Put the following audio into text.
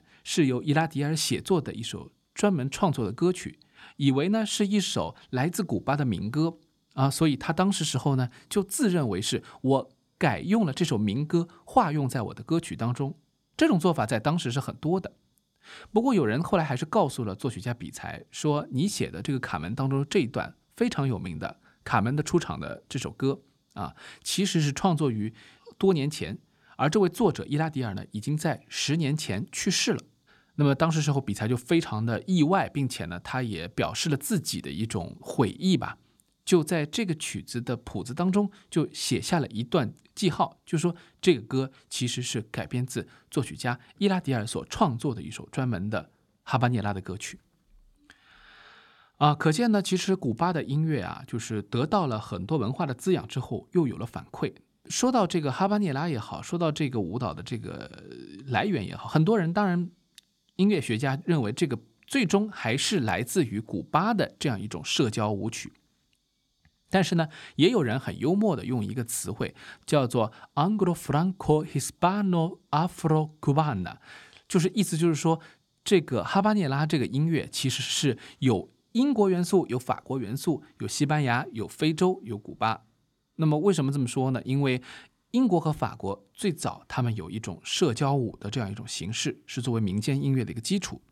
是由伊拉迪尔写作的一首专门创作的歌曲，以为呢是一首来自古巴的民歌，啊，所以他当时时候呢，就自认为是我。改用了这首民歌，化用在我的歌曲当中。这种做法在当时是很多的。不过，有人后来还是告诉了作曲家比才，说你写的这个《卡门》当中这一段非常有名的《卡门》的出场的这首歌啊，其实是创作于多年前，而这位作者伊拉迪尔呢，已经在十年前去世了。那么当时时候比才就非常的意外，并且呢，他也表示了自己的一种悔意吧。就在这个曲子的谱子当中，就写下了一段记号，就说这个歌其实是改编自作曲家伊拉迪尔所创作的一首专门的哈巴涅拉的歌曲。啊，可见呢，其实古巴的音乐啊，就是得到了很多文化的滋养之后，又有了反馈。说到这个哈巴涅拉也好，说到这个舞蹈的这个来源也好，很多人当然音乐学家认为，这个最终还是来自于古巴的这样一种社交舞曲。但是呢，也有人很幽默的用一个词汇叫做 Anglo- Franco- Hispano- Afro- Cuban，a 就是意思就是说，这个哈巴涅拉这个音乐其实是有英国元素、有法国元素、有西班牙、有非洲、有古巴。那么为什么这么说呢？因为英国和法国最早他们有一种社交舞的这样一种形式，是作为民间音乐的一个基础